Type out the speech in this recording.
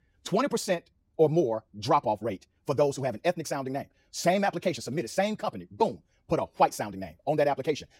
20% or more drop off rate for those who have an ethnic sounding name. Same application submitted, same company, boom, put a white sounding name on that application.